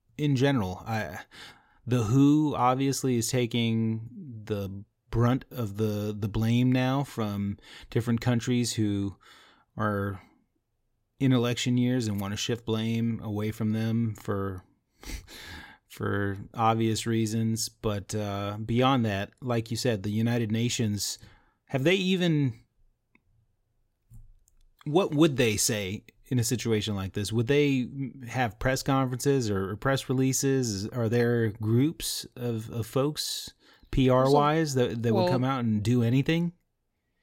in general, I the who obviously is taking the brunt of the the blame now from different countries who are in election years and want to shift blame away from them for for obvious reasons but uh, beyond that like you said the United Nations have they even what would they say in a situation like this? would they have press conferences or press releases? are there groups of, of folks? PR wise, so, that, that would well, come out and do anything?